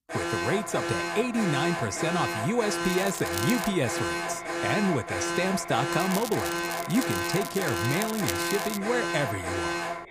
With rates up to 89% off USPS and UPS rates. And with the Stamps.com mobile app, you can take care of mailing and shipping wherever you are.